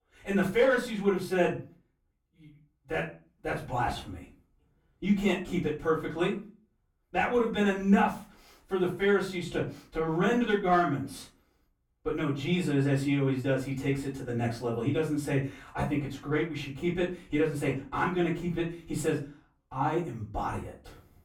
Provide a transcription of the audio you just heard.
and the pharisees would have said that that's blasphemy you can't keep it perfectly that would have been enough for the Pharisees to, to rend their garments. But no, Jesus, as he always does, he takes it to the next level. He doesn't say, I think it's great, we should keep it. He doesn't say, I'm going to keep it. He says, I embody it.